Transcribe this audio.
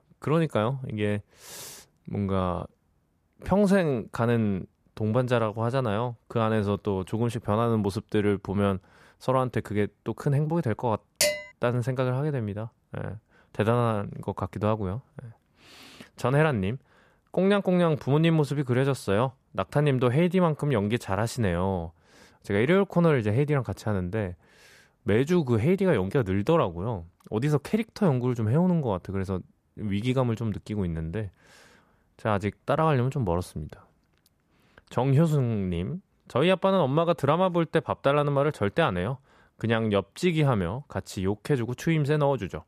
그러니까요. 이게 뭔가 평생 가는 동반자라고 하잖아요. 그 안에서 또 조금씩 변하는 모습들을 보면 서로한테 그게 또큰 행복이 될것 같다는 생각을 하게 됩니다. 예. 네. 대단한 것 같기도 하고요. 네. 전혜라님. 꽁냥꽁냥 부모님 모습이 그려졌어요. 낙타님도 헤이디만큼 연기 잘하시네요. 제가 일요일 코너를 이제 헤이디랑 같이 하는데 매주 그 헤이디가 연기가 늘더라고요. 어디서 캐릭터 연구를 좀 해오는 것 같아. 그래서 위기감을 좀 느끼고 있는데 제가 아직 따라가려면 좀 멀었습니다. 정효승님 저희 아빠는 엄마가 드라마 볼때밥 달라는 말을 절대 안 해요. 그냥 엽지기하며 같이 욕해주고 추임새 넣어주죠.